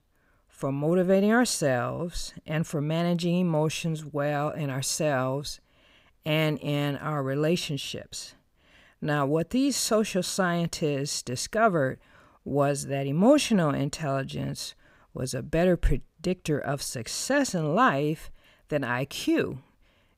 for motivating ourselves, and for managing emotions well in ourselves and in our relationships. Now, what these social scientists discovered was that emotional intelligence was a better predictor of success in life than IQ.